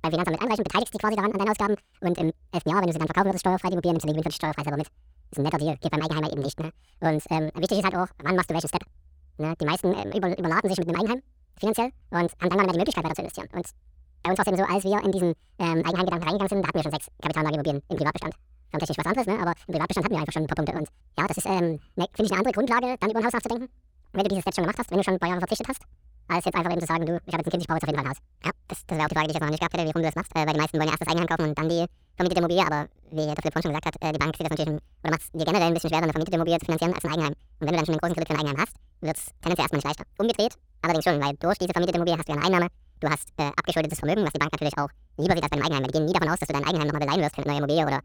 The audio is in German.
beim Finanzamt mit einreichen, beteiligst dich quasi daran an deinen Ausgaben und im elften Jahr, wenn du sie dann verkaufen würdest, steuerfrei die Immobilien nimmst du den Gewinn für dich steuerfrei selber mit. Ist ein netter Deal, geht beim Eigenheim halt eben nicht. Ne? Und ähm, wichtig ist halt auch, wann machst du welchen Step? Ne? Die meisten ähm, über, überladen sich mit einem Eigenheim finanziell und haben dann gar nicht mehr die Möglichkeit weiter zu investieren. Und bei uns war es eben so, als wir in diesen... Eigenheimgedanken reingegangen sind, da hatten wir schon sechs Kapitalanlageimmobilien im Privatbestand. technisch was anderes, ne? aber im Privatbestand hatten wir einfach schon ein paar Punkte und ja, das ist ähm, ne, finde ich eine andere Grundlage, dann über ein Haus nachzudenken, wenn du diese Steps schon gemacht hast, wenn du schon ein paar Jahre verzichtet hast, als jetzt einfach eben zu sagen, du, ich habe jetzt ein Kind, ich brauche jetzt auf jeden Fall ein Haus. Ja, das, das wäre auch die Frage, die ich jetzt noch an dich gehabt hätte, warum du das machst, äh, weil die meisten wollen ja erst das Eigenheim kaufen und dann die Vermietete Immobilie, aber wie der Philipp vorhin schon gesagt hat, die Bank sieht das natürlich im, oder macht es dir generell ein bisschen schwerer, eine vermietete Immobilie zu finanzieren als ein Eigenheim. Und wenn du dann schon den großen Kredit für ein Eigenheim hast, wird es tendenziell erstmal nicht leichter. Umgedreht allerdings schon, weil durch diese vermietete Immobilie hast du ja eine Einnahme, du hast äh, abgeschuldetes Vermögen, was die Bank natürlich auch lieber sieht als bei einem Eigenheim, weil die gehen nie davon aus, dass du dein Eigenheim nochmal beleihen wirst für eine neue Immobilie oder